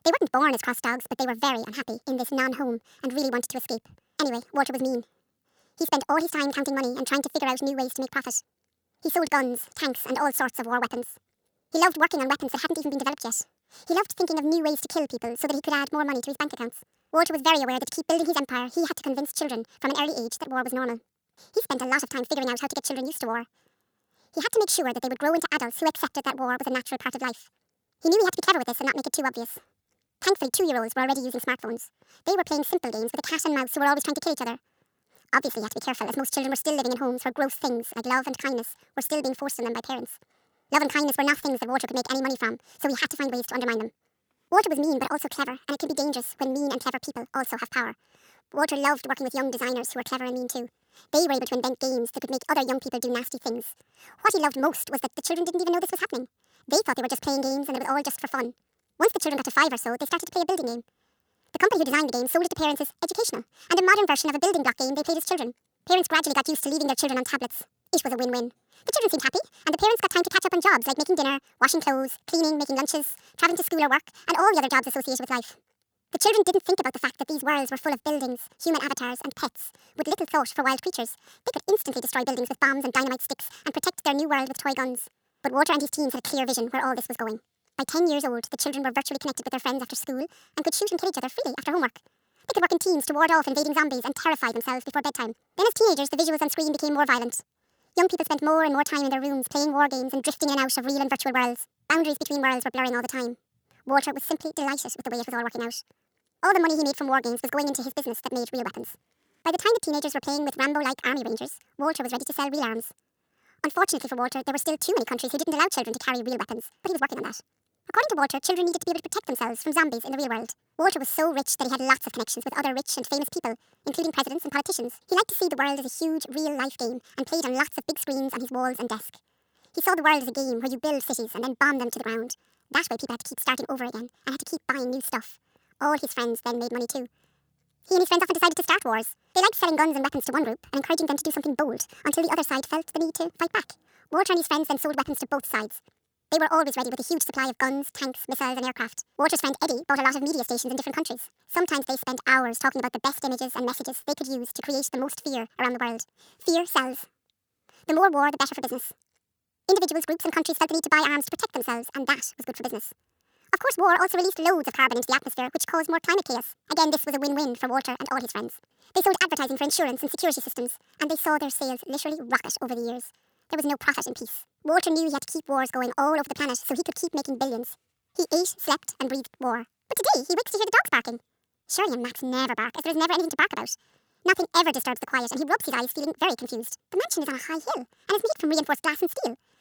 They weren't born as cross dogs, but they were very unhappy in this non home and really wanted to escape. Anyway, Walter was mean. He spent all his time counting money and trying to figure out new ways to make profit. He sold guns, tanks, and all sorts of war weapons. He loved working on weapons that hadn't even been developed yet. He loved thinking of new ways to kill people so that he could add more money to his bank accounts. Walter was very aware that to keep building his empire, he had to convince children from an early age that war was normal. He spent a lot of time figuring out how to get children used to war. He had to make sure that they would grow into adults who accepted that war was a natural part of life. He knew he had to be clever with this and not make it too obvious. Thankfully, two year olds were already using smartphones. They were playing simple games with a cat and mouse who were always trying to kill each other. Obviously, he had to be careful, as most children were still living in homes where gross things like love and kindness were still being forced on them by parents. Love and kindness were not things that Walter could make any money from, so he had to find ways to undermine them. Walter was mean, but also clever, and it can be dangerous when mean and clever people also have power. Walter loved working with young designers who were clever and mean too. They were able to invent games that could make other young people do nasty things. What he loved most was that the children didn't even know this was happening. They thought they were just playing games and that it was all just for fun. Once the children got to five or so, they started to play a building game. The company who designed the game sold it to parents as educational and a modern version of a building block game they played as children. Parents gradually got used to leaving their children on tablets. It was a win win. The children seemed happy, and the parents got time to catch up on jobs like making dinner, washing clothes, cleaning, making lunches, travelling to school or work, and all the other jobs associated with life. The children didn't think about the fact that these worlds were full of buildings, human avatars, and pets, with little thought for wild creatures. They could instantly destroy buildings with bombs and dynamite sticks and protect their new world with toy guns. But Walter and his teams had a clear vision where all this was going. By 10 years old, the children were virtually connected with their friends after school and could shoot and kill each other freely after homework. They could work in teams to ward off invading zombies and terrify themselves before bedtime. Then, as teenagers, the visuals on screen became more violent. Young people spent more and more time in their rooms playing war games and drifting in and out of real and virtual worlds boundaries between worlds were blurring all the time walter was simply delighted with the way it was all working out all the money he made from war games was going into his business that made real weapons by the time the teenagers were playing with rambo like army rangers walter was ready to sell real arms unfortunately for walter there were still too many countries who didn't allow children to carry real weapons. but he was working on that. According to Walter, children needed to be able to protect themselves from zombies in the real world. Walter was so rich that he had lots of connections with other rich and famous people, including presidents and politicians. He liked to see the world as a huge real life game and played on lots of big screens on his walls and desk. He saw the world as a game where you build cities and then bomb them to the ground. That way, people had to keep starting over again and had to keep buying new stuff. All his friends then made money too. He and his friends often decided to start wars. They liked selling guns and weapons to one group and encouraging them to do something bold until the other side felt the need to fight back. Walter and his friends then sold weapons to both sides. They were always ready with a huge supply of guns, tanks, missiles, and aircraft. Walter's friend Eddie bought a lot of media stations in different countries. Sometimes they spent hours talking about the best images and messages they could use to create the most fear around the world. Fear sells. The more war, the better for business. Individuals, groups, and countries felt the need to buy arms to protect themselves, and that was good for business. Of course, war also released loads of carbon into the atmosphere, which caused more climate chaos. Again, this was a win win for Walter and all his friends. They sold advertising for insurance and security systems, and they saw their sales literally rocket over the years. There was no profit in peace. Walter knew he had to keep wars going all over the planet so he could keep making billions. He ate, slept, and breathed war. But today he wakes to hear the dogs barking. Shirley and Max never bark, as there is never anything to bark about. Nothing ever disturbs the quiet, and he rubs his eyes, feeling very confused. The mansion is on a high hill and is made from reinforced glass and steel.